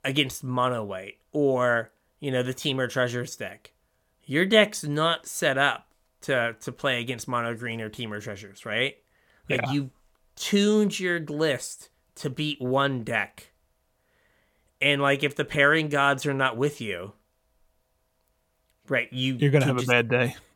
against mono white or you know the team or treasures deck your deck's not set up to to play against mono green or team or treasures right like yeah. you tuned your list to beat one deck and like if the pairing gods are not with you right you you're gonna have just, a bad day